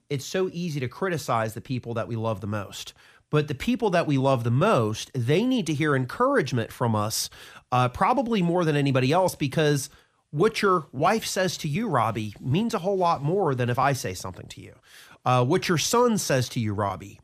It's so easy to criticize the people that we love the most, but the people that we love the most, they need to hear encouragement from us, uh, probably more than anybody else, because. What your wife says to you, Robbie, means a whole lot more than if I say something to you. Uh, what your son says to you, Robbie,